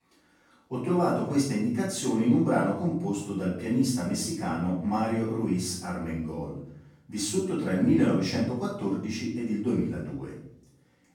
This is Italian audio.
Ho trovato questa indicazione in un brano composto dal pianista messicano Mario Ruiz Armengol, vissuto tra il 1914 ed il 2002.